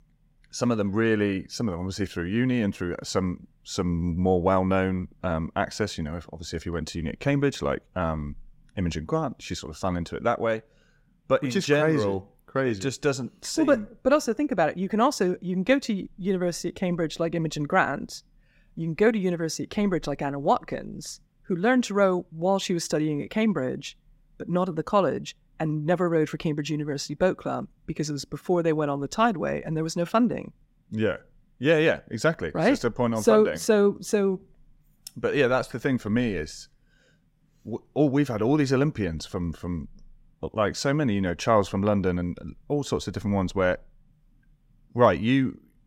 Some of them really, some of them obviously through uni and through some, some more well known um, access. You know, if, obviously if you went to uni at Cambridge, like um, Imogen Grant, she sort of fell into it that way. But which in is general, crazy. crazy, just doesn't. Seem- well, but but also think about it. You can also you can go to university at Cambridge like Imogen Grant. You can go to university at Cambridge like Anna Watkins who learned to row while she was studying at cambridge but not at the college and never rowed for cambridge university boat club because it was before they went on the tideway and there was no funding yeah yeah yeah exactly right? it's just a point on so, funding so so but yeah that's the thing for me is all we've had all these olympians from from like so many you know charles from london and all sorts of different ones where right you